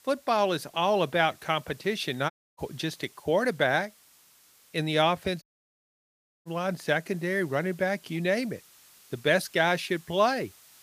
football is all about competition not just a at quarterback in the offensive defensive line secondary running back you name it the best guy should play